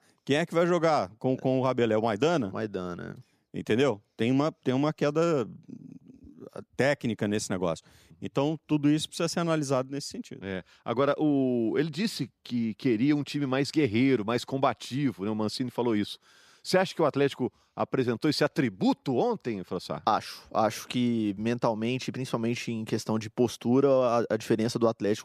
quem é que vai jogar com, com o Rabelé o Maidana Maidana entendeu tem uma tem uma queda técnica nesse negócio então, tudo isso precisa ser analisado nesse sentido. É. Agora, o... ele disse que queria um time mais guerreiro, mais combativo, né? O Mancini falou isso. Você acha que o Atlético. Apresentou esse atributo ontem, Froçar? Acho. Acho que mentalmente, principalmente em questão de postura, a, a diferença do